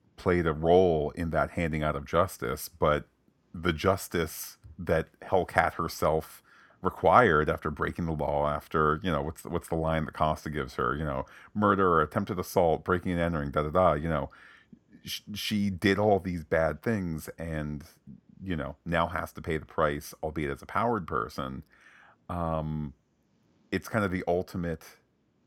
played a role in that handing out of justice, but the justice that hellcat herself required after breaking the law after, you know, what's the, what's the line that Costa gives her, you know, murder, attempted assault, breaking and entering da da da, you know, sh- she did all these bad things and you know, now has to pay the price, albeit as a powered person. Um, it's kind of the ultimate,